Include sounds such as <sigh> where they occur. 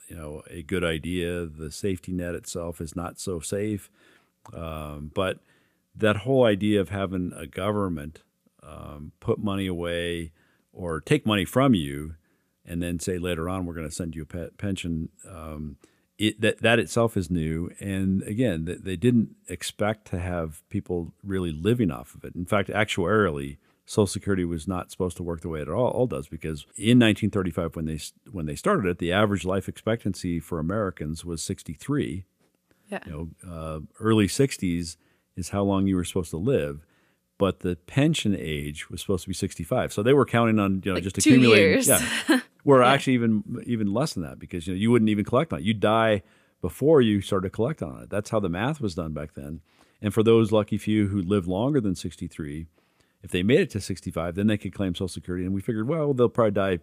you know a good idea. The safety net itself is not so safe. Um, but that whole idea of having a government. Um, put money away or take money from you and then say later on we're going to send you a pe- pension. Um, it, that, that itself is new. And again, they, they didn't expect to have people really living off of it. In fact, actuarially, Social Security was not supposed to work the way it all, all does because in 1935, when they, when they started it, the average life expectancy for Americans was 63. Yeah. You know, uh, early 60s is how long you were supposed to live but the pension age was supposed to be 65 so they were counting on you know, like just accumulating years yeah we're <laughs> yeah. actually even, even less than that because you, know, you wouldn't even collect on it you die before you started to collect on it that's how the math was done back then and for those lucky few who live longer than 63 if they made it to 65 then they could claim social security and we figured well they'll probably die